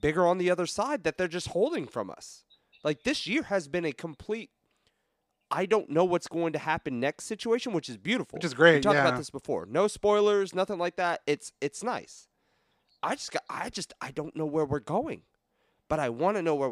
bigger on the other side that they're just holding from us. Like this year has been a complete—I don't know what's going to happen next situation, which is beautiful, which is great. We talked yeah. about this before. No spoilers, nothing like that. It's—it's it's nice. I just—I just—I don't know where we're going, but I want to know where